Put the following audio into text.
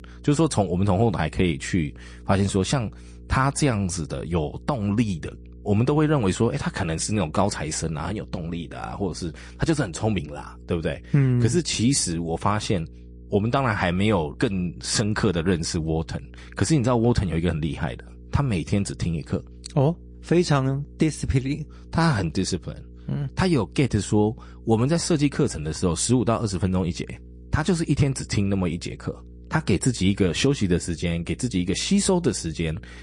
，就是说从我们从后台可以去发现说，像他这样子的有动力的，我们都会认为说，诶、欸、他可能是那种高材生啊，很有动力的啊，或者是他就是很聪明啦，对不对？嗯。可是，其实我发现。我们当然还没有更深刻的认识 o n 可是你知道 Watton 有一个很厉害的，他每天只听一课哦，非常 discipline，他很 discipline，嗯，他有 get 说我们在设计课程的时候，十五到二十分钟一节，他就是一天只听那么一节课，他给自己一个休息的时间，给自己一个吸收的时间